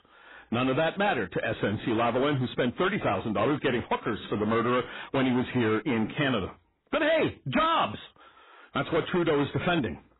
None of that mattered to SNC Lavalin, who spent $30,000 getting hookers for the murderer when he was here in Canada. But hey, jobs! That's what Trudeau is defending.